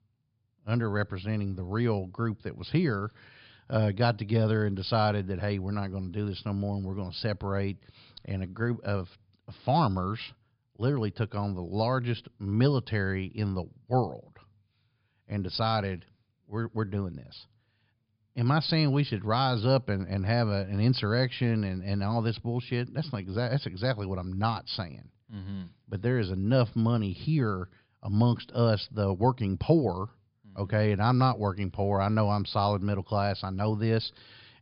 Underrepresenting the real group that was here, uh, got together and decided that, hey, we're not going to do this no more and we're going to separate. And a group of farmers literally took on the largest military in the world and decided, we're, we're doing this. Am I saying we should rise up and, and have a, an insurrection and, and all this bullshit? That's, like, that's exactly what I'm not saying. Mm-hmm. But there is enough money here amongst us, the working poor. Okay. And I'm not working poor. I know I'm solid middle class. I know this.